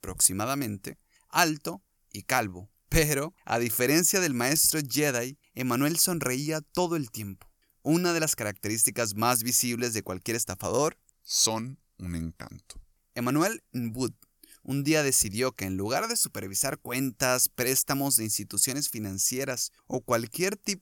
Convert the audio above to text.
alto y calvo. Pero, a diferencia del maestro Jedi, Emmanuel sonreía todo el tiempo. Una de las características más visibles de cualquier estafador son un encanto. Emmanuel Wood. Un día decidió que en lugar de supervisar cuentas, préstamos de instituciones financieras o cualquier